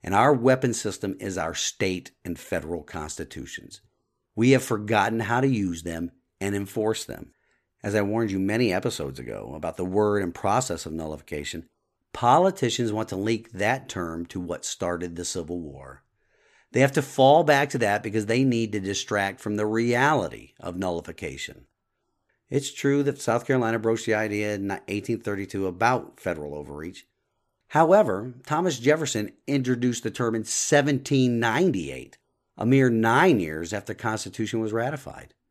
And our weapon system is our state and federal constitutions. We have forgotten how to use them and enforce them. As I warned you many episodes ago about the word and process of nullification, politicians want to link that term to what started the Civil War. They have to fall back to that because they need to distract from the reality of nullification. It's true that South Carolina broached the idea in 1832 about federal overreach. However, Thomas Jefferson introduced the term in 1798, a mere nine years after the Constitution was ratified.